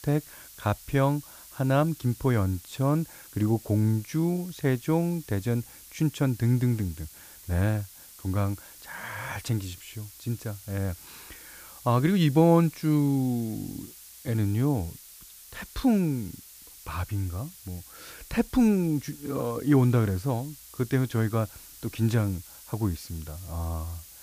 가평, 하남, 김포, 연천, 그리고 공주, 세종, 대전, 춘천 등등등등. 네. 건강 잘 챙기십시오. 진짜. 예. 아, 그리고 이번 주에는요, 태풍 밥인가? 뭐, 태풍이 어, 온다 그래서, 그때문 저희가 또 긴장, 하고 있습니다. 아.